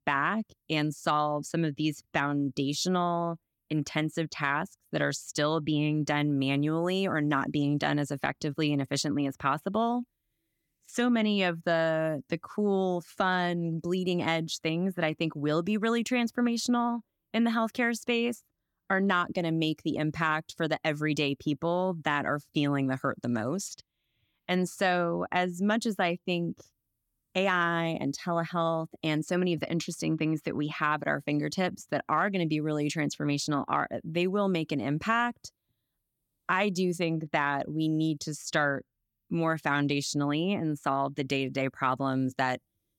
back and solve some of these foundational intensive tasks that are still being done manually or not being done as effectively and efficiently as possible so many of the the cool fun bleeding edge things that i think will be really transformational in the healthcare space are not going to make the impact for the everyday people that are feeling the hurt the most. And so, as much as I think AI and telehealth and so many of the interesting things that we have at our fingertips that are going to be really transformational are they will make an impact, I do think that we need to start more foundationally and solve the day-to-day problems that